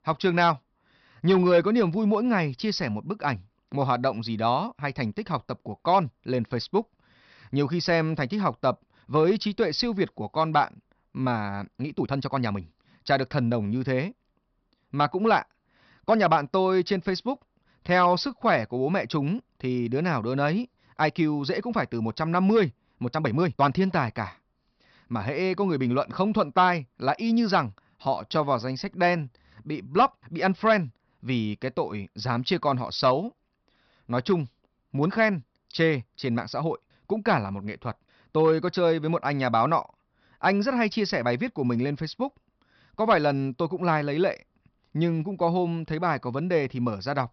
Học trường nào? Nhiều người có niềm vui mỗi ngày chia sẻ một bức ảnh, một hoạt động gì đó hay thành tích học tập của con lên Facebook. Nhiều khi xem thành tích học tập với trí tuệ siêu việt của con bạn mà nghĩ tủi thân cho con nhà mình, chả được thần đồng như thế. Mà cũng lạ, con nhà bạn tôi trên Facebook theo sức khỏe của bố mẹ chúng thì đứa nào đứa nấy IQ dễ cũng phải từ 150, 170 toàn thiên tài cả mà hệ có người bình luận không thuận tai là y như rằng họ cho vào danh sách đen, bị block, bị unfriend vì cái tội dám chia con họ xấu. Nói chung, muốn khen, chê trên mạng xã hội cũng cả là một nghệ thuật. Tôi có chơi với một anh nhà báo nọ. Anh rất hay chia sẻ bài viết của mình lên Facebook. Có vài lần tôi cũng like lấy lệ, nhưng cũng có hôm thấy bài có vấn đề thì mở ra đọc.